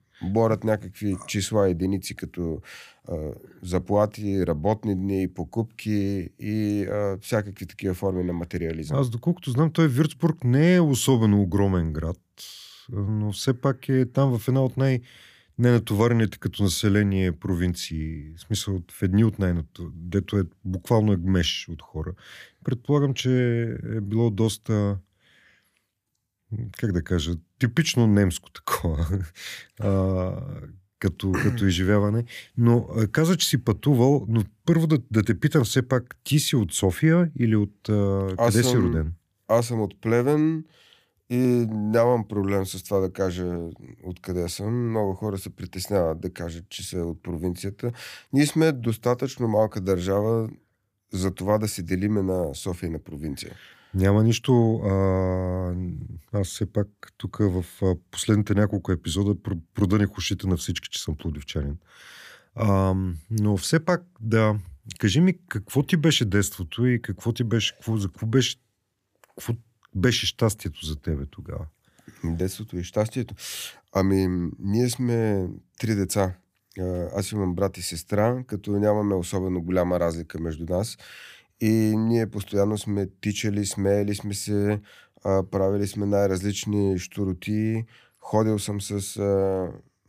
борят някакви числа, единици като а, заплати, работни дни, покупки и а, всякакви такива форми на материализъм. Аз доколкото знам, той Вирцбург не е особено огромен град но все пак е там в една от най ненатоварените като население провинции. В смисъл в едни от най-нато, дето е буквално гмеш е от хора. Предполагам, че е било доста как да кажа, типично немско такова а, като, като изживяване. Но каза, че си пътувал, но първо да, да те питам все пак, ти си от София или от а, къде съм, си роден? Аз съм от Плевен и нямам проблем с това да кажа, откъде съм. Много хора се притесняват да кажат, че са от провинцията. Ние сме достатъчно малка държава за това да се делиме на София на провинция. Няма нищо. А... Аз все пак, тук в последните няколко епизода, проданих ушите на всички, че съм плодивчанин. А... Но все пак, да, кажи ми, какво ти беше детството, и какво ти беше. За какво... какво беше. Какво беше щастието за тебе тогава? Детството и щастието. Ами, ние сме три деца. Аз имам брат и сестра, като нямаме особено голяма разлика между нас. И ние постоянно сме тичали, смеяли сме се, правили сме най-различни штороти. Ходил съм с